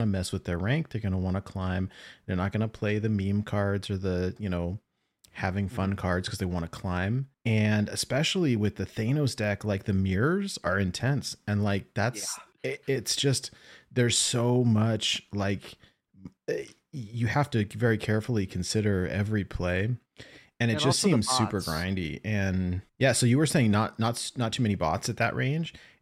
to mess with their rank they're going to want to climb they're not going to play the meme cards or the you know having fun cards because they want to climb and especially with the Thanos deck like the mirrors are intense and like that's yeah. it, it's just there's so much like you have to very carefully consider every play and it and just seems super grindy and yeah so you were saying not, not, not too many bots at that range